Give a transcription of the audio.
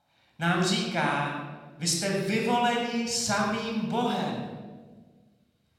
nám říká, vy jste vyvoleni samým Bohem.